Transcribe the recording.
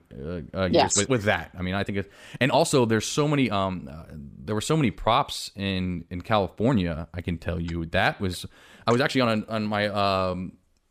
uh, uh, yes. years with, with that. I mean, I think it's, and also there's so many, um, uh, there were so many props in, in California. I can tell you that was, I was actually on, a, on my, um,